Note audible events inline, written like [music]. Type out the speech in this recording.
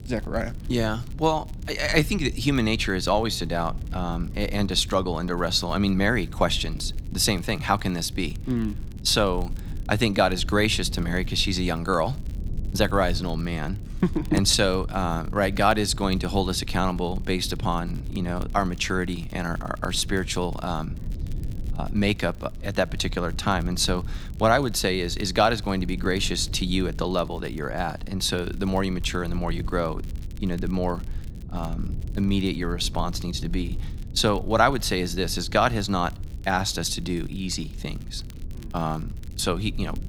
Zechariah. yeah well I, I think that human nature is always to doubt um, and to struggle and to wrestle i mean mary questions the same thing how can this be mm. so i think god is gracious to mary because she's a young girl zechariah is an old man [laughs] and so uh, right god is going to hold us accountable based upon you know our maturity and our, our, our spiritual um, uh, makeup at that particular time, and so what I would say is, is God is going to be gracious to you at the level that you're at, and so the more you mature and the more you grow, you know, the more um, immediate your response needs to be. So what I would say is this: is God has not asked us to do easy things. Um, so he, you know,